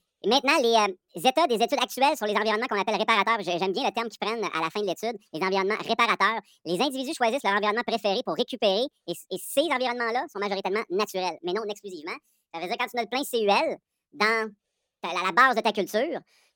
Et maintenant, les euh, états des études actuelles sur les environnements qu'on appelle réparateurs. J'aime bien le terme qu'ils prennent à la fin de l'étude, les environnements réparateurs. Les individus choisissent leur environnement préféré pour récupérer, et, et ces environnements-là sont majoritairement naturels, mais non exclusivement. Ça veut dire quand tu as le plein CUL dans ta, la, la base de ta culture,